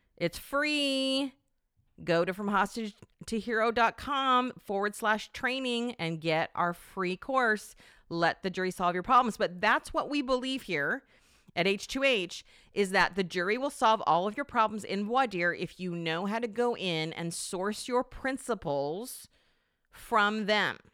It's free go to from hostage to hero.com forward slash training and get our free course let the jury solve your problems but that's what we believe here at h2h is that the jury will solve all of your problems in wadir if you know how to go in and source your principles from them